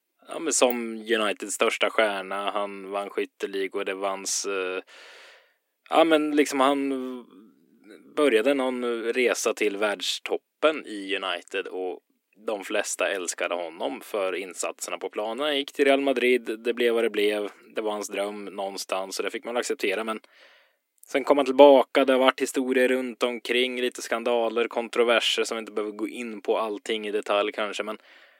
ja, men som Uniteds största stjärna. Han vann och det vanns eh, ja, men liksom han började någon resa till världstoppen i United och de flesta älskade honom för insatserna på planen. Han gick till Real Madrid, det blev vad det blev, det var hans dröm någonstans och det fick man acceptera, men sen kom han tillbaka, det har varit historier runt omkring, lite skandaler, kontroverser som vi inte behöver gå in på allting i detalj kanske, men